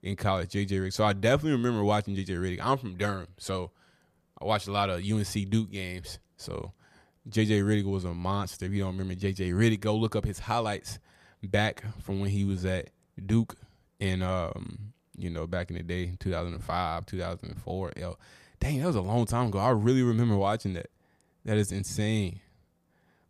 in college. JJ Riddick. So I definitely remember watching JJ J. Riddick. I'm from Durham, so I watched a lot of UNC Duke games. So. J.J. Riddick was a monster If you don't remember J.J. Riddick Go look up his highlights Back from when he was at Duke And, um, you know, back in the day 2005, 2004 Yo, Dang, that was a long time ago I really remember watching that That is insane I'm